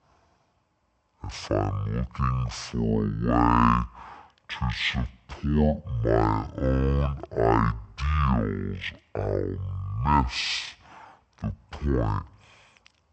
if I'm looking for a way to support my own ideals, I'll miss the point